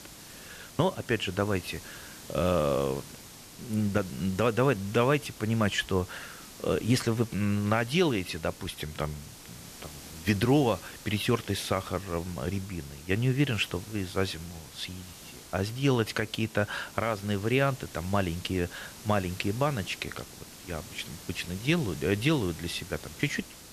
Но опять же, давайте. Э, Давайте понимать, что если вы наделаете, допустим, там, там, ведро перетертый сахаром рябины, я не уверен, что вы за зиму съедите. А сделать какие-то разные варианты, там маленькие, маленькие баночки, как вот я обычно, обычно делаю, делаю для себя там, чуть-чуть